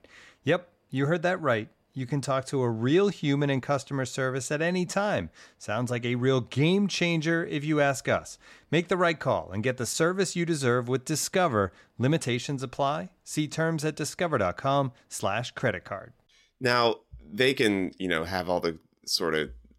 Yep, you heard that right. You can talk to a real human in customer service at any time. Sounds like a real game changer if you ask us. Make the right call and get the service you deserve with Discover. Limitations apply? See terms at discover.com/slash credit card. Now they can, you know, have all the sort of